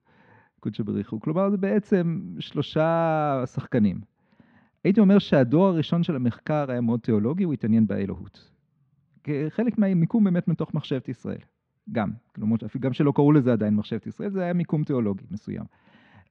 קודש ובריכו. כלומר, זה בעצם שלושה שחקנים. הייתי אומר שהדור הראשון של המחקר היה מאוד תיאולוגי, הוא התעניין באלוהות. חלק מהמיקום באמת מתוך מחשבת ישראל. גם. כלומר, אפילו, גם שלא קראו לזה עדיין מחשבת ישראל, זה היה מיקום תיאולוגי מסוים.